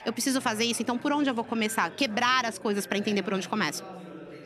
eu preciso fazer isso, então por onde eu vou começar? Quebrar as coisas para entender por onde começo.